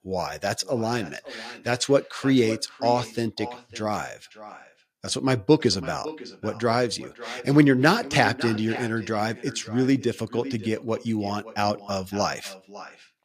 why. That's alignment. That's what creates authentic drive. That's what my book is about. What drives you. And when you're not tapped into your inner drive, it's really difficult to get what you want out of life.